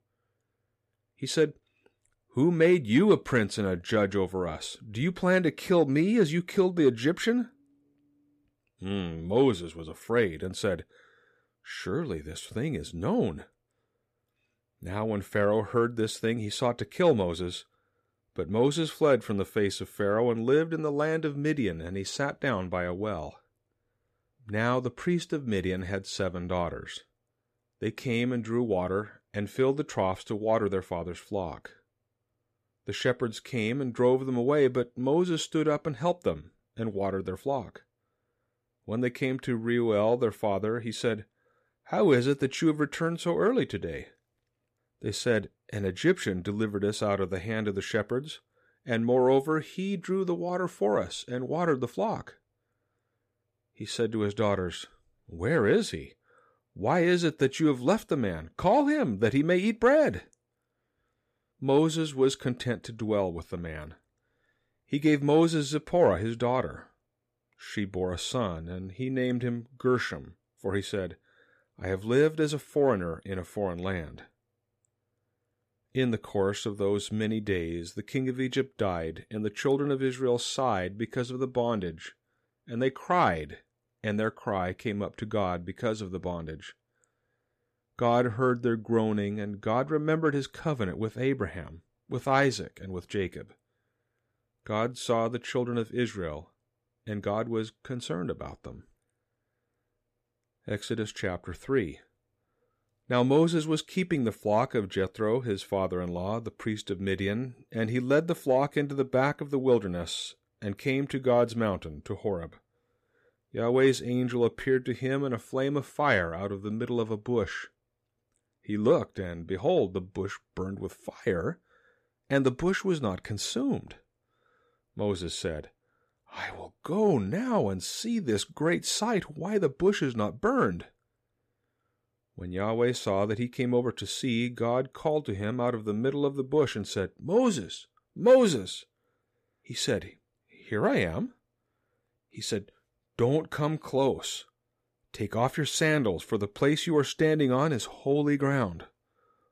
He said, who made you a prince and a judge over us? Do you plan to kill me as you killed the Egyptian? Mm, Moses was afraid and said, Surely this thing is known. Now, when Pharaoh heard this thing, he sought to kill Moses. But Moses fled from the face of Pharaoh and lived in the land of Midian, and he sat down by a well. Now, the priest of Midian had seven daughters. They came and drew water and filled the troughs to water their father's flock. The shepherds came and drove them away, but Moses stood up and helped them and watered their flock. When they came to Reuel their father, he said, How is it that you have returned so early today? They said, An Egyptian delivered us out of the hand of the shepherds, and moreover, he drew the water for us and watered the flock. He said to his daughters, Where is he? Why is it that you have left the man? Call him, that he may eat bread. Moses was content to dwell with the man. He gave Moses Zipporah, his daughter. She bore a son, and he named him Gershom, for he said, I have lived as a foreigner in a foreign land. In the course of those many days, the king of Egypt died, and the children of Israel sighed because of the bondage, and they cried, and their cry came up to God because of the bondage. God heard their groaning, and God remembered his covenant with Abraham, with Isaac, and with Jacob. God saw the children of Israel, and God was concerned about them. Exodus chapter 3 Now Moses was keeping the flock of Jethro his father in law, the priest of Midian, and he led the flock into the back of the wilderness, and came to God's mountain, to Horeb. Yahweh's angel appeared to him in a flame of fire out of the middle of a bush he looked and behold the bush burned with fire and the bush was not consumed moses said i will go now and see this great sight why the bush is not burned when yahweh saw that he came over to see god called to him out of the middle of the bush and said moses moses he said here i am he said don't come close Take off your sandals, for the place you are standing on is holy ground.